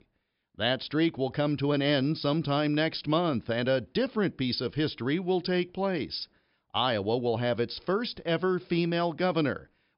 That streak will come to an end sometime next month, and a different piece of history will take place. Iowa will have its first ever female governor